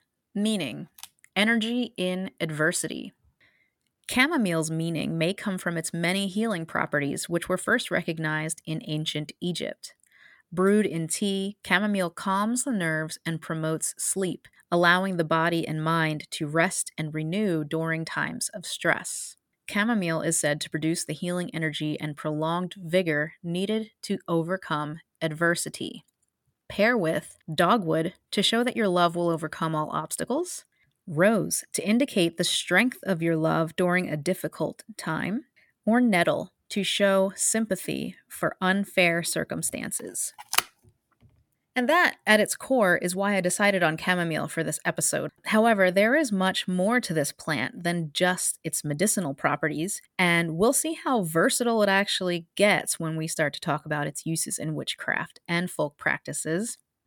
meaning, energy in adversity. Chamomile's meaning may come from its many healing properties, which were first recognized in ancient Egypt. Brewed in tea, chamomile calms the nerves and promotes sleep, allowing the body and mind to rest and renew during times of stress. Chamomile is said to produce the healing energy and prolonged vigor needed to overcome adversity. Pair with dogwood to show that your love will overcome all obstacles, rose to indicate the strength of your love during a difficult time, or nettle. To show sympathy for unfair circumstances. And that, at its core, is why I decided on chamomile for this episode. However, there is much more to this plant than just its medicinal properties, and we'll see how versatile it actually gets when we start to talk about its uses in witchcraft and folk practices.